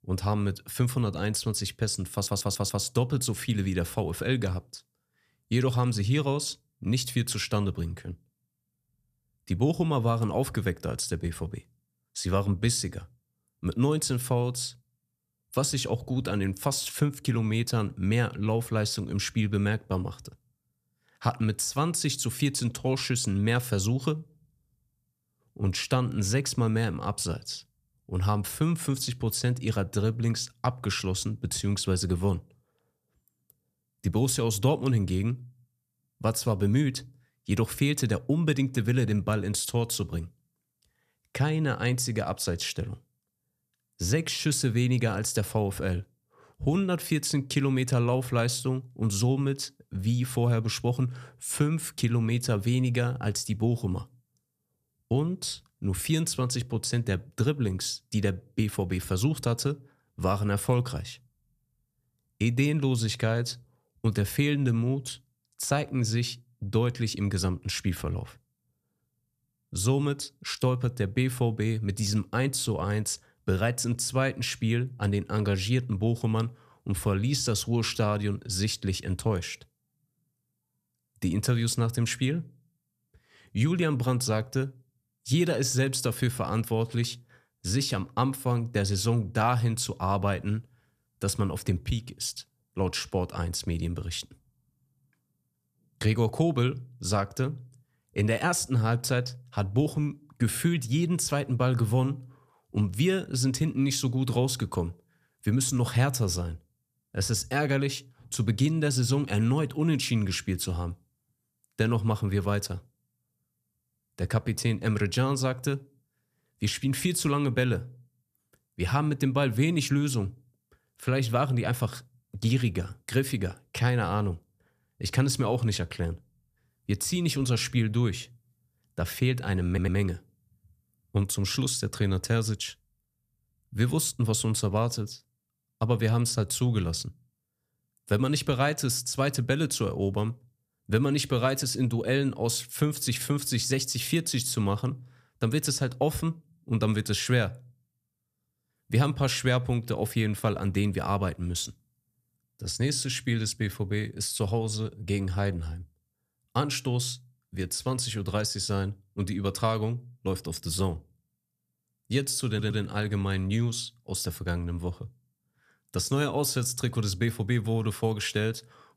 und haben mit 521 Pässen fast doppelt so viele wie der VfL gehabt, jedoch haben sie hieraus nicht viel zustande bringen können. Die Bochumer waren aufgeweckter als der BVB. Sie waren bissiger mit 19 Fouls, was sich auch gut an den fast 5 Kilometern mehr Laufleistung im Spiel bemerkbar machte. Hatten mit 20 zu 14 Torschüssen mehr Versuche und standen sechsmal mehr im Abseits und haben 55% ihrer Dribblings abgeschlossen bzw. gewonnen. Die Borussia aus Dortmund hingegen war zwar bemüht, Jedoch fehlte der unbedingte Wille, den Ball ins Tor zu bringen. Keine einzige Abseitsstellung, sechs Schüsse weniger als der VfL, 114 Kilometer Laufleistung und somit wie vorher besprochen fünf Kilometer weniger als die Bochumer. Und nur 24 Prozent der Dribblings, die der BVB versucht hatte, waren erfolgreich. Ideenlosigkeit und der fehlende Mut zeigten sich deutlich im gesamten Spielverlauf. Somit stolpert der BVB mit diesem 1:1 bereits im zweiten Spiel an den engagierten Bochumann und verließ das Ruhrstadion sichtlich enttäuscht. Die Interviews nach dem Spiel: Julian Brandt sagte, jeder ist selbst dafür verantwortlich, sich am Anfang der Saison dahin zu arbeiten, dass man auf dem Peak ist, laut Sport1-Medienberichten. Gregor Kobel sagte: "In der ersten Halbzeit hat Bochum gefühlt jeden zweiten Ball gewonnen und wir sind hinten nicht so gut rausgekommen. Wir müssen noch härter sein. Es ist ärgerlich, zu Beginn der Saison erneut unentschieden gespielt zu haben. Dennoch machen wir weiter." Der Kapitän Emre Can sagte: "Wir spielen viel zu lange Bälle. Wir haben mit dem Ball wenig Lösung. Vielleicht waren die einfach gieriger, griffiger, keine Ahnung." Ich kann es mir auch nicht erklären. Wir ziehen nicht unser Spiel durch. Da fehlt eine Menge. Und zum Schluss der Trainer Tersic. Wir wussten, was uns erwartet, aber wir haben es halt zugelassen. Wenn man nicht bereit ist, zweite Bälle zu erobern, wenn man nicht bereit ist, in Duellen aus 50-50, 60-40 zu machen, dann wird es halt offen und dann wird es schwer. Wir haben ein paar Schwerpunkte auf jeden Fall, an denen wir arbeiten müssen. Das nächste Spiel des BVB ist zu Hause gegen Heidenheim. Anstoß wird 20.30 Uhr sein und die Übertragung läuft auf der Zone. Jetzt zu den allgemeinen News aus der vergangenen Woche. Das neue Auswärtstrikot des BVB wurde vorgestellt